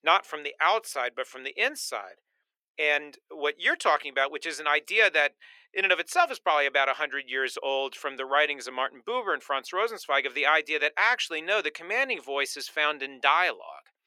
not from the outside, but from the inside. And what you're talking about, which is an idea that in and of itself is probably about 100 years old from the writings of Martin Buber and Franz Rosenzweig, of the idea that actually, no, the commanding voice is found in dialogue,